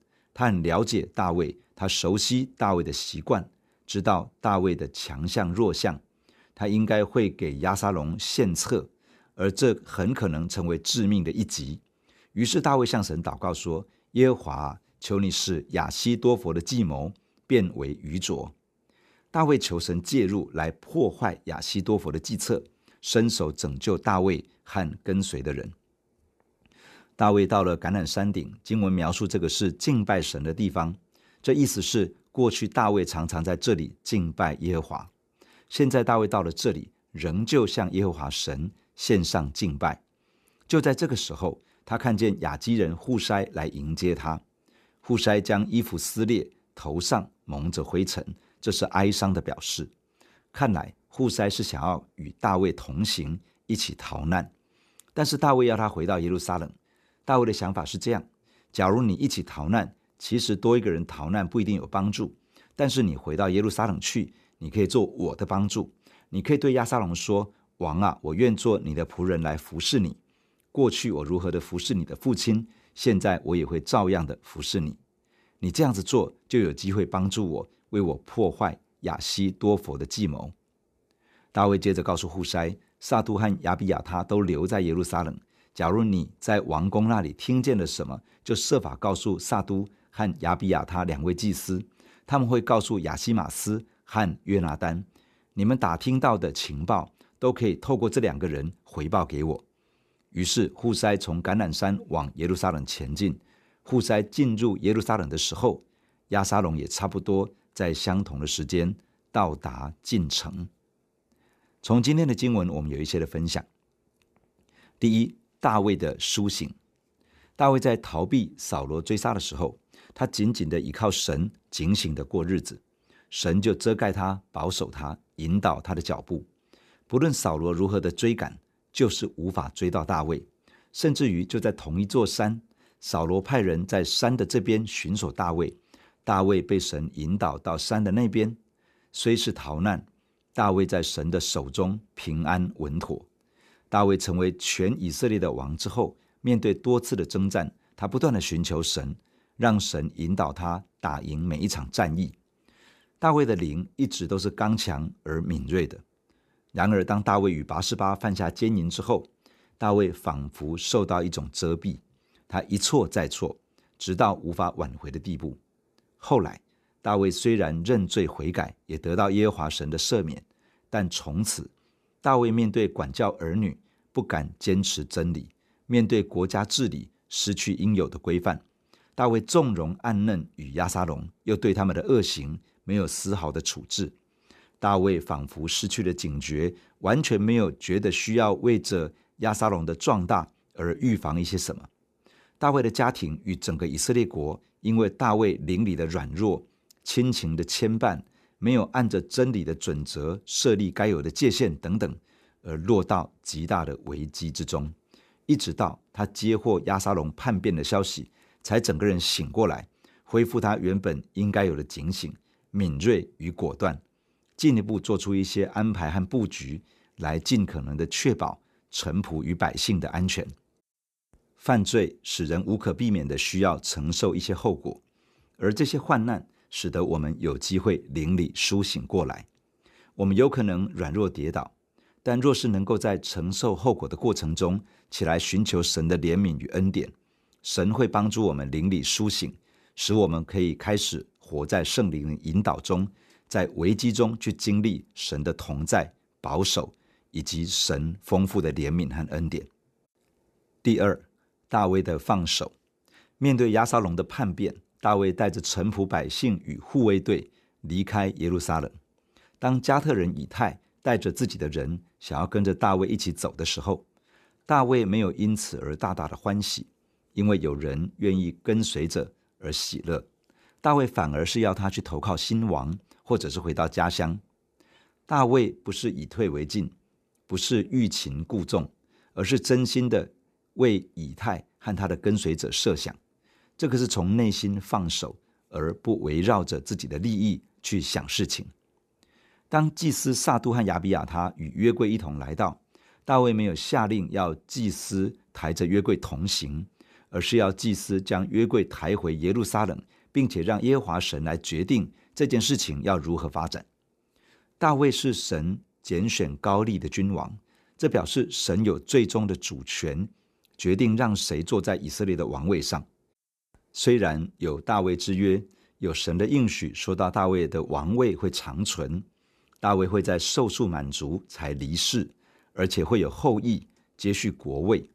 ，他很了解大卫，他熟悉大卫的习惯，知道大卫的强项弱项，他应该会给亚沙龙献策，而这很可能成为致命的一击。于是大卫向神祷告说：“耶和华。”求你是亚西多佛的计谋变为愚拙，大卫求神介入来破坏亚西多佛的计策，伸手拯救大卫和跟随的人。大卫到了橄榄山顶，经文描述这个是敬拜神的地方，这意思是过去大卫常常在这里敬拜耶和华，现在大卫到了这里，仍旧向耶和华神献上敬拜。就在这个时候，他看见亚基人互筛来迎接他。呼筛将衣服撕裂，头上蒙着灰尘，这是哀伤的表示。看来呼筛是想要与大卫同行，一起逃难。但是大卫要他回到耶路撒冷。大卫的想法是这样：假如你一起逃难，其实多一个人逃难不一定有帮助。但是你回到耶路撒冷去，你可以做我的帮助。你可以对亚撒龙说：“王啊，我愿做你的仆人来服侍你。过去我如何的服侍你的父亲。”现在我也会照样的服侍你。你这样子做，就有机会帮助我，为我破坏亚西多佛的计谋。大卫接着告诉胡塞，萨都和亚比亚他都留在耶路撒冷。假如你在王宫那里听见了什么，就设法告诉萨都和亚比亚他两位祭司，他们会告诉亚希马斯和约拿丹，你们打听到的情报，都可以透过这两个人回报给我。于是，户塞从橄榄山往耶路撒冷前进。户塞进入耶路撒冷的时候，亚撒龙也差不多在相同的时间到达进城。从今天的经文，我们有一些的分享。第一，大卫的苏醒。大卫在逃避扫罗追杀的时候，他紧紧的依靠神，警醒的过日子，神就遮盖他，保守他，引导他的脚步。不论扫罗如何的追赶。就是无法追到大卫，甚至于就在同一座山，扫罗派人在山的这边寻守大卫，大卫被神引导到山的那边，虽是逃难，大卫在神的手中平安稳妥。大卫成为全以色列的王之后，面对多次的征战，他不断的寻求神，让神引导他打赢每一场战役。大卫的灵一直都是刚强而敏锐的。然而，当大卫与拔十巴犯下奸淫之后，大卫仿佛受到一种遮蔽，他一错再错，直到无法挽回的地步。后来，大卫虽然认罪悔改，也得到耶和华神的赦免，但从此，大卫面对管教儿女不敢坚持真理，面对国家治理失去应有的规范。大卫纵容暗嫩与亚沙龙，又对他们的恶行没有丝毫的处置。大卫仿佛失去了警觉，完全没有觉得需要为着亚沙龙的壮大而预防一些什么。大卫的家庭与整个以色列国，因为大卫邻里的软弱、亲情的牵绊，没有按着真理的准则设立该有的界限等等，而落到极大的危机之中。一直到他接获亚沙龙叛变的消息，才整个人醒过来，恢复他原本应该有的警醒、敏锐与果断。进一步做出一些安排和布局，来尽可能的确保臣仆与百姓的安全。犯罪使人无可避免的需要承受一些后果，而这些患难使得我们有机会灵里苏醒过来。我们有可能软弱跌倒，但若是能够在承受后果的过程中起来寻求神的怜悯与恩典，神会帮助我们灵里苏醒，使我们可以开始活在圣灵的引导中。在危机中去经历神的同在、保守，以及神丰富的怜悯和恩典。第二，大卫的放手。面对亚撒龙的叛变，大卫带着臣仆、百姓与护卫队离开耶路撒冷。当加特人以太带着自己的人想要跟着大卫一起走的时候，大卫没有因此而大大的欢喜，因为有人愿意跟随着而喜乐，大卫反而是要他去投靠新王。或者是回到家乡，大卫不是以退为进，不是欲擒故纵，而是真心的为以太和他的跟随者设想。这个是从内心放手，而不围绕着自己的利益去想事情。当祭司撒杜和亚比亚他与约柜一同来到，大卫没有下令要祭司抬着约柜同行，而是要祭司将约柜抬回耶路撒冷，并且让耶华神来决定。这件事情要如何发展？大卫是神拣选高利的君王，这表示神有最终的主权，决定让谁坐在以色列的王位上。虽然有大卫之约，有神的应许，说到大卫的王位会长存，大卫会在受数满足才离世，而且会有后裔接续国位